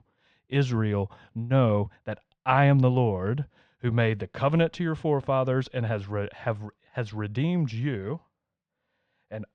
Israel, know that I am the Lord who made the covenant to your forefathers and has, re- have, has redeemed you, and